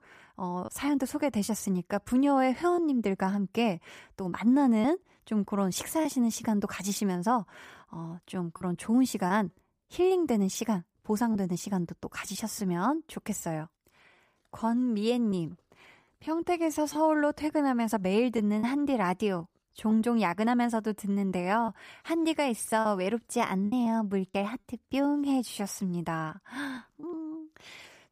어, 사연도 소개되셨으니까, 부녀의 회원님들과 함께 또 만나는, 좀 그런 식사하시는 시간도 가지시면서, 어, 좀 그런 좋은 시간, 힐링되는 시간, 보상되는 시간도 또 가지셨으면 좋겠어요. 권미애님, 평택에서 서울로 퇴근하면서 매일 듣는 한디 라디오. 종종 야근하면서도 듣는데요. 한디가 있어 외롭지 않네요. 물결 하트뿅 해 주셨습니다. 음,